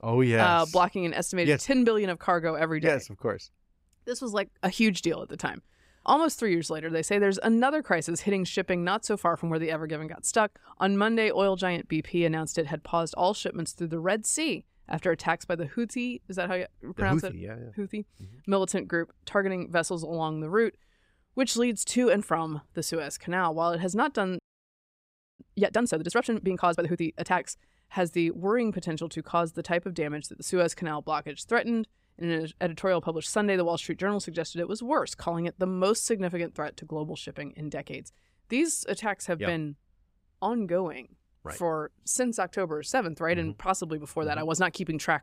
Oh yeah, uh, blocking an estimated yes. ten billion of cargo every day. Yes, of course this was like a huge deal at the time almost three years later they say there's another crisis hitting shipping not so far from where the ever given got stuck on monday oil giant bp announced it had paused all shipments through the red sea after attacks by the houthi militant group targeting vessels along the route which leads to and from the suez canal while it has not done, yet done so the disruption being caused by the houthi attacks has the worrying potential to cause the type of damage that the suez canal blockage threatened in an editorial published sunday the wall street journal suggested it was worse calling it the most significant threat to global shipping in decades these attacks have yep. been ongoing right. for since october 7th right mm-hmm. and possibly before mm-hmm. that i was not keeping